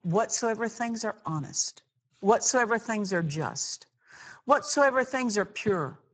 whatsoever things are honest whatsoever things are just whatsoever things are pure